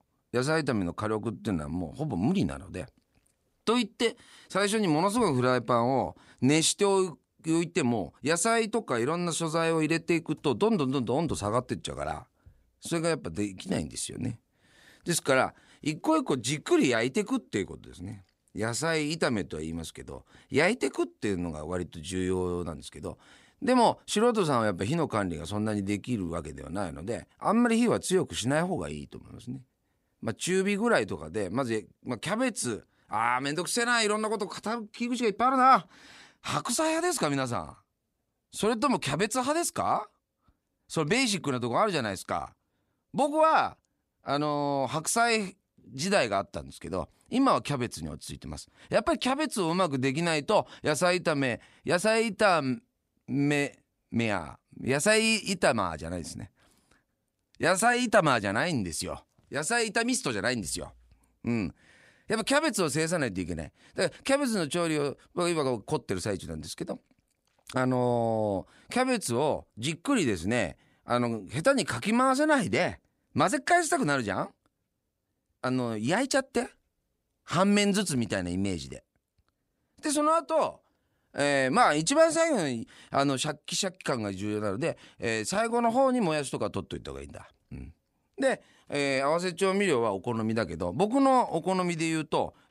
野菜炒めの火力っていうのはもうほぼ無理なのでと言って最初にものすごいフライパンを熱しておく。置いても野菜とかいろんな素材を入れていくとどんどんどんどん温度下がってっちゃうからそれがやっぱできないんですよねですから一個一個じっくり焼いていくっていうことですね野菜炒めとは言いますけど焼いていくっていうのが割と重要なんですけどでも素人さんはやっぱ火の管理がそんなにできるわけではないのであんまり火は強くしない方がいいと思いますねまあ、中火ぐらいとかでまずまあ、キャベツああめんどくせないいろんなこと片付き口がいっぱいあるな白菜派ですか皆さんそれともキャベツ派ですかそれベーシックなとこあるじゃないですか僕はあのー、白菜時代があったんですけど今はキャベツに落ち着いてますやっぱりキャベツをうまくできないと野菜炒め野菜炒め,め,めや、野菜炒まーじゃないですね野菜炒まーじゃないんですよ野菜炒ミストじゃないんですようんやっぱキャベツを制さないといけないいいとけキャベツの調理を僕今が凝ってる最中なんですけどあのー、キャベツをじっくりですねあの下手にかき回せないで混ぜ返したくなるじゃん、あのー、焼いちゃって半面ずつみたいなイメージででその後、えー、まあ一番最後にあのシャッキシャッキ感が重要なので、えー、最後の方にもやしとか取っといた方がいいんだ。で、えー、合わせ調味料はお好みだけど僕のお好みで言うと